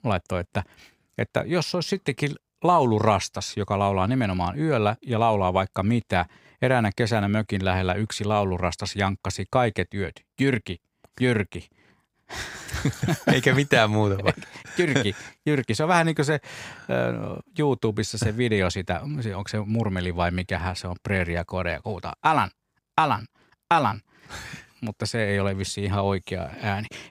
laittoi, että, että jos olisi sittenkin laulurastas, joka laulaa nimenomaan yöllä ja laulaa vaikka mitä. Eräänä kesänä mökin lähellä yksi laulurastas jankasi kaiket yöt. Jyrki, jyrki. Eikä mitään muuta vaan. Jyrki, jyrki. Se on vähän niin kuin se YouTubeissa se video sitä, onko se murmeli vai mikä se on, preeria, korea, kuuta. Alan, Alan, Alan. Mutta se ei ole vissiin ihan oikea ääni.